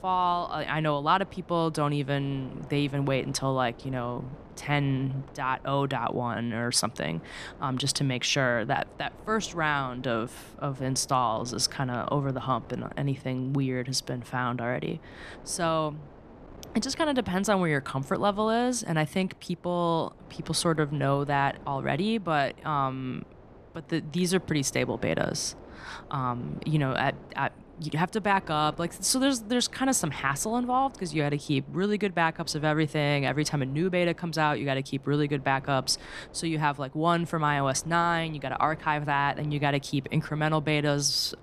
I, I know a lot of people don't even, they even wait until like, you know, 10.0.1 or something um, just to make sure that that first round of, of installs is kind of over the hump and anything weird has been found already. So it just kind of depends on where your comfort level is. And I think people, people sort of know that already, but, um, but the, these are pretty stable betas. Um, You know, at, at you have to back up. Like so, there's there's kind of some hassle involved because you got to keep really good backups of everything. Every time a new beta comes out, you got to keep really good backups. So you have like one from iOS nine. You got to archive that, and you got to keep incremental betas